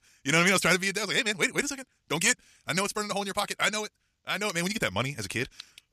you know what i mean i was trying to be a dad i was like hey man wait, wait a second don't get i know it's burning a hole in your pocket i know it i know it man when you get that money as a kid